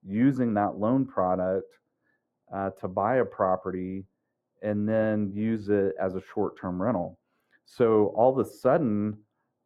using that loan product uh, to buy a property and then use it as a short term rental. So all of a sudden,